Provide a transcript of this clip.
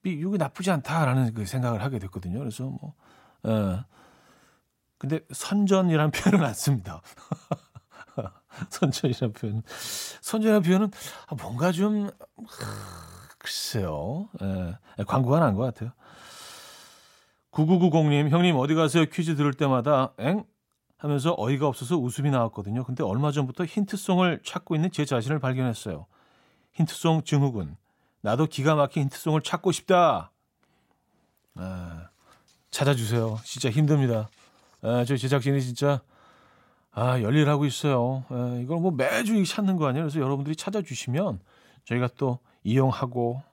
이게 나쁘지 않다라는 생각을 하게 됐거든요. 그래서 뭐, 예. 근데, 선전이라는 표현은 안 씁니다. 선전이란 표현은, 선전이라는 표현은, 뭔가 좀, 글쎄요. 예, 광고가 난것 같아요. 9990님, 형님 어디 가세요? 퀴즈 들을 때마다, 엥? 하면서 어이가 없어서 웃음이 나왔거든요. 근데 얼마 전부터 힌트송을 찾고 있는 제 자신을 발견했어요. 힌트송 증후군. 나도 기가 막힌 힌트송을 찾고 싶다. 아, 찾아주세요. 진짜 힘듭니다. 에, 저희 제작진이 진짜 아, 열일하고 있어요. 에, 이걸 뭐 매주 찾는 거 아니에요. 그래서 여러분들이 찾아주시면 저희가 또 이용하고